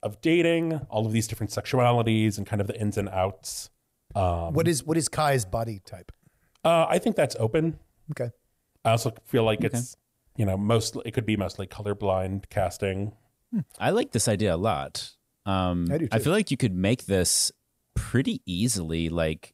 of dating all of these different sexualities and kind of the ins and outs um what is what is kai's body type uh i think that's open okay i also feel like okay. it's you know mostly it could be mostly colorblind casting hmm. i like this idea a lot um I, do too. I feel like you could make this pretty easily like